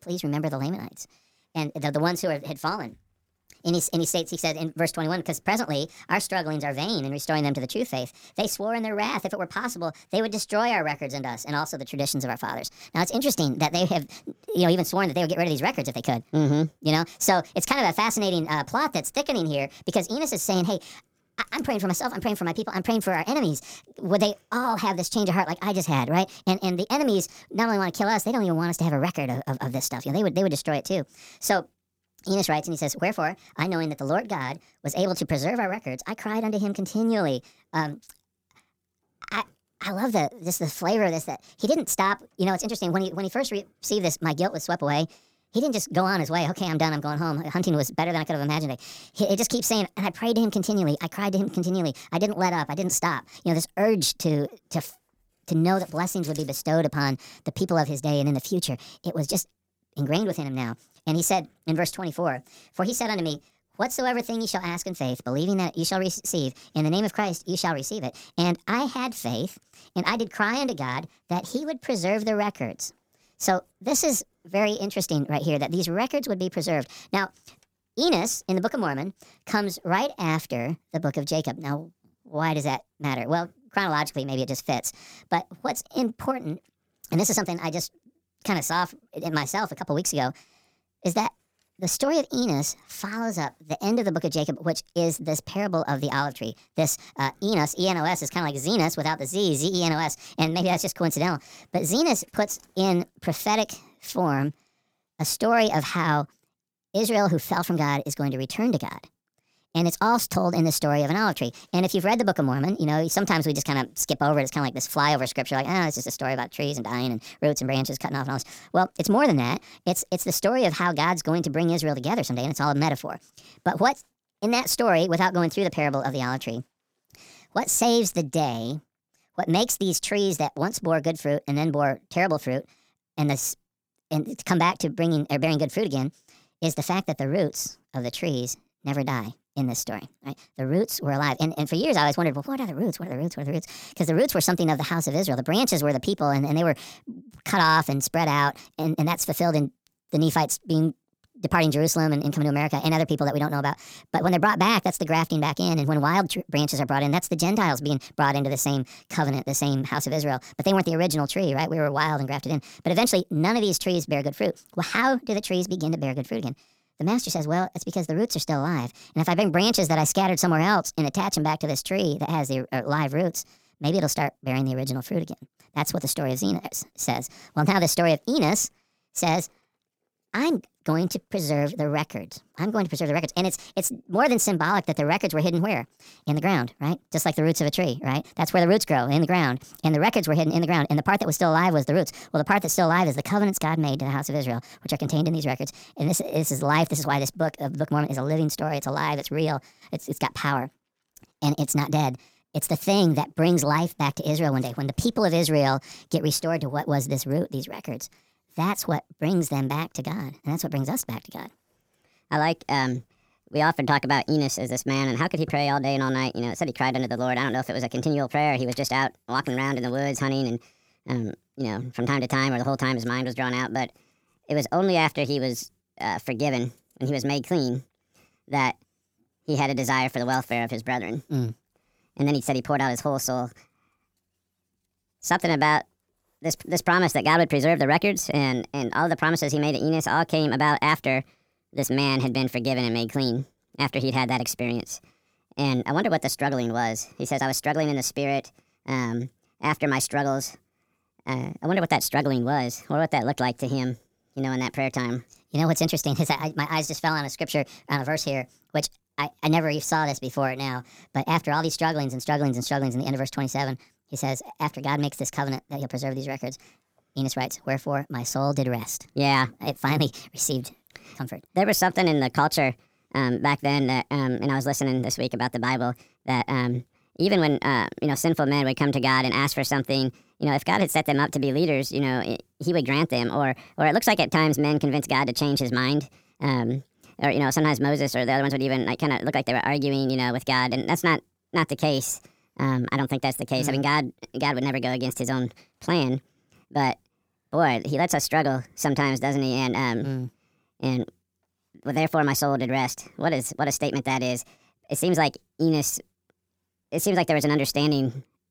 please remember the lamanites and the, the ones who are, had fallen and he states he said in verse 21 because presently our strugglings are vain in restoring them to the true faith they swore in their wrath if it were possible they would destroy our records and us and also the traditions of our fathers now it's interesting that they have you know even sworn that they would get rid of these records if they could mm-hmm. you know so it's kind of a fascinating uh, plot that's thickening here because enos is saying hey I'm praying for myself. I'm praying for my people. I'm praying for our enemies. Would they all have this change of heart like I just had, right? And and the enemies not only want to kill us, they don't even want us to have a record of of, of this stuff. You know, they would they would destroy it too. So, Enos writes and he says, "Wherefore, I knowing that the Lord God was able to preserve our records, I cried unto him continually." Um, I. I love the just the flavor of this. That he didn't stop. You know, it's interesting when he when he first received this, my guilt was swept away. He didn't just go on his way. Okay, I'm done. I'm going home. Hunting was better than I could have imagined. It just keeps saying, and I prayed to him continually. I cried to him continually. I didn't let up. I didn't stop. You know, this urge to to to know that blessings would be bestowed upon the people of his day and in the future. It was just. Ingrained within him now. And he said in verse 24, For he said unto me, Whatsoever thing ye shall ask in faith, believing that it, you shall receive, in the name of Christ you shall receive it. And I had faith, and I did cry unto God that he would preserve the records. So this is very interesting, right here, that these records would be preserved. Now, Enos in the Book of Mormon. Comes right after the book of Jacob. Now, why does that matter? Well, chronologically, maybe it just fits. But what's important, and this is something I just kind of saw in myself a couple of weeks ago, is that the story of Enos follows up the end of the book of Jacob, which is this parable of the olive tree. This uh, Enos, E-n-o-s, is kind of like Zenas without the Z, Z-e-n-o-s, and maybe that's just coincidental. But Zenas puts in prophetic form a story of how Israel, who fell from God, is going to return to God. And it's all told in this story of an olive tree. And if you've read the Book of Mormon, you know, sometimes we just kind of skip over it. It's kind of like this flyover scripture, like, oh, it's just a story about trees and dying and roots and branches cutting off and all this. Well, it's more than that. It's it's the story of how God's going to bring Israel together someday, and it's all a metaphor. But what in that story, without going through the parable of the olive tree, what saves the day? what makes these trees that once bore good fruit and then bore terrible fruit and this and come back to bringing or bearing good fruit again is the fact that the roots of the trees never die in this story right the roots were alive and and for years i always wondered well what are the roots what are the roots what are the roots because the roots were something of the house of israel the branches were the people and and they were Cut off and spread out, and and that's fulfilled in the Nephites being departing Jerusalem and, and coming to America, and other people that we don't know about. But when they're brought back, that's the grafting back in. And when wild tr- branches are brought in, that's the Gentiles being brought into the same covenant, the same House of Israel. But they weren't the original tree, right? We were wild and grafted in. But eventually, none of these trees bear good fruit. Well, how do the trees begin to bear good fruit again? The master says, Well, it's because the roots are still alive. And if I bring branches that I scattered somewhere else and attach them back to this tree that has the or live roots, maybe it'll start bearing the original fruit again. That's what the story of Zenas says. Well, now this story of Enos says, I'm going to preserve the records. I'm going to preserve the records. And it's, it's more than symbolic that the records were hidden where? In the ground, right? Just like the roots of a tree, right? That's where the roots grow in the ground. And the records were hidden in the ground. And the part that was still alive was the roots. Well, the part that's still alive is the covenants God made to the house of Israel, which are contained in these records. And this this is life. This is why this book of Book Mormon is a living story. It's alive. It's real. It's it's got power. And it's not dead. It's the thing that brings life back to Israel one day when the people of Israel get restored to what was this root these records that's what brings them back to God and that's what brings us back to God I like um we often talk about Enos as this man and how could he pray all day and all night you know it said he cried unto the Lord I don't know if it was a continual prayer he was just out walking around in the woods hunting and um you know, from time to time, or the whole time his mind was drawn out, but it was only after he was uh, forgiven and he was made clean that he had a desire for the welfare of his brethren. Mm. And then he said he poured out his whole soul. Something about this this promise that God would preserve the records and, and all of the promises he made to Enos all came about after this man had been forgiven and made clean after he'd had that experience and i wonder what the struggling was he says i was struggling in the spirit um, after my struggles uh, i wonder what that struggling was or what that looked like to him you know in that prayer time you know what's interesting is that I, my eyes just fell on a scripture on a verse here which i i never even saw this before now but after all these strugglings and strugglings and strugglings in the end of verse 27 he says after god makes this covenant that he'll preserve these records enos writes wherefore my soul did rest yeah it finally received comfort there was something in the culture um, back then that um, and i was listening this week about the bible that um, even when uh, you know sinful men would come to god and ask for something you know, if God had set them up to be leaders, you know, it, he would grant them or, or it looks like at times men convince God to change his mind. Um, or, you know, sometimes Moses or the other ones would even like, kind of look like they were arguing, you know, with God. And that's not, not the case. Um, I don't think that's the case. Mm-hmm. I mean, God, God would never go against his own plan, but boy, he lets us struggle sometimes, doesn't he? And, um, mm-hmm and well, therefore my soul did rest what is what a statement that is it seems like Enos, it seems like there was an understanding